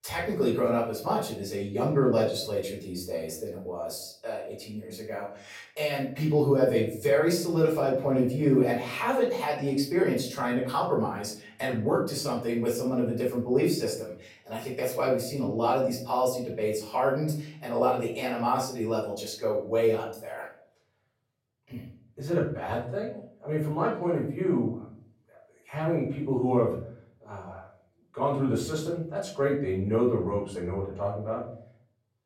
technically grown up as much. It is a younger legislature these days than it was uh, 18 years ago. And people who have a very solidified point of view and haven't had the experience trying to compromise and work to something with someone of a different belief system. And I think that's why we've seen a lot of these policy debates hardened and a lot of the animosity level just go way up there. Is it a bad thing? I mean, from my point of view, having people who have uh, gone through the system, that's great. they know the ropes, they know what they're talking about.